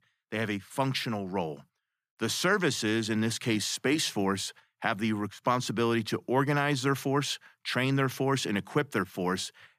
they have a functional role the services in this case space force have the responsibility to organize their force train their force and equip their force